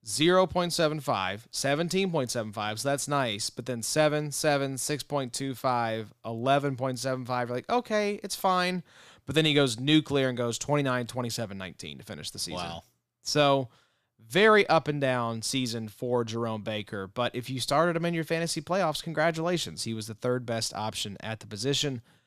0.75, 17.75. So that's nice. But then 7, 7, 6.25, 11.75. You're like, okay, it's fine. But then he goes nuclear and goes 29, 27, 19 to finish the season. Wow. So, very up and down season for Jerome Baker. But if you started him in your fantasy playoffs, congratulations. He was the third best option at the position.